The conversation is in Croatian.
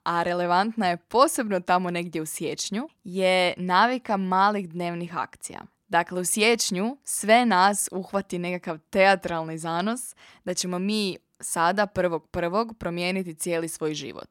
a relevantna je posebno tamo negdje u siječnju, je navika malih dnevnih akcija. Dakle, u siječnju sve nas uhvati nekakav teatralni zanos da ćemo mi sada prvog prvog, promijeniti cijeli svoj